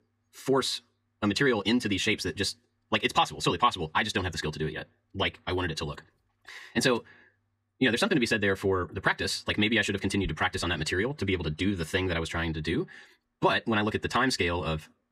force a material into these shapes that just like it's possible, totally possible. I just don't have the skill to do it yet. Like I wanted it to look. And so, you know, there's something to be said there for the practice. Like maybe I should have continued to practice on that material to be able to do the thing that I was trying to do. But when I look at the time scale of